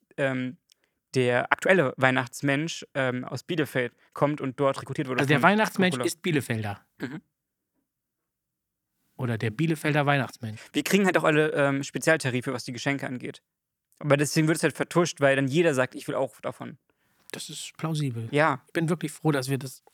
ähm, der aktuelle Weihnachtsmensch ähm, aus Bielefeld kommt und dort rekrutiert wurde. Also der Weihnachtsmensch Coca-Cola. ist Bielefelder. Mhm. Oder der Bielefelder Weihnachtsmensch. Wir kriegen halt auch alle ähm, Spezialtarife, was die Geschenke angeht. Aber deswegen wird es halt vertuscht, weil dann jeder sagt, ich will auch davon. Das ist plausibel. Ja. Ich bin wirklich froh, dass wir das.